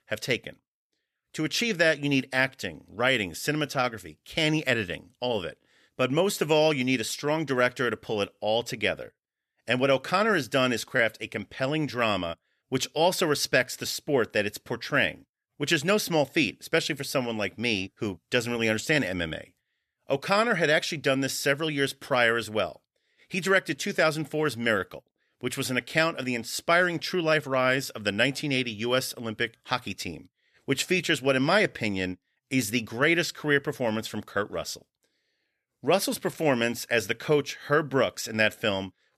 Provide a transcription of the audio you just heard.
have taken. To achieve that, you need acting, writing, cinematography, canny editing, all of it. But most of all, you need a strong director to pull it all together. And what O'Connor has done is craft a compelling drama which also respects the sport that it's portraying, which is no small feat, especially for someone like me who doesn't really understand MMA. O'Connor had actually done this several years prior as well. He directed 2004's Miracle, which was an account of the inspiring true life rise of the 1980 U.S. Olympic hockey team, which features what, in my opinion, is the greatest career performance from Kurt Russell russell's performance as the coach herb brooks in that film